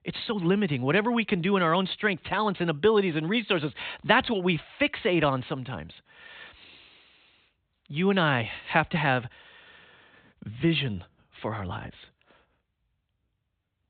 It's so limiting. Whatever we can do in our own strength, talents, and abilities and resources, that's what we fixate on sometimes. You and I have to have vision for our lives,